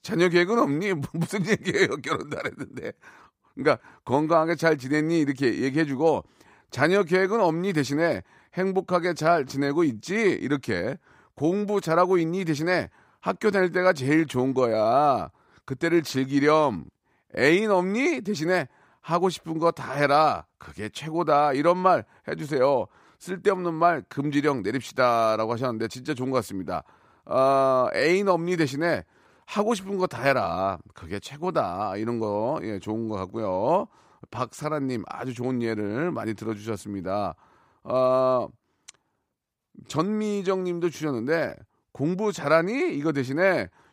자녀 계획은 없니? 무슨 얘기예요? 결혼 잘 했는데. 그러니까, 건강하게 잘 지냈니? 이렇게 얘기해주고, 자녀 계획은 없니? 대신에, 행복하게 잘 지내고 있지? 이렇게. 공부 잘하고 있니? 대신에, 학교 다닐 때가 제일 좋은 거야. 그때를 즐기렴. 애인 없니? 대신에 하고 싶은 거다 해라. 그게 최고다. 이런 말 해주세요. 쓸데없는 말 금지령 내립시다. 라고 하셨는데 진짜 좋은 것 같습니다. 어, 애인 없니? 대신에 하고 싶은 거다 해라. 그게 최고다. 이런 거 예, 좋은 것 같고요. 박사라님 아주 좋은 예를 많이 들어주셨습니다. 어, 전미정님도 주셨는데 공부 잘하니? 이거 대신에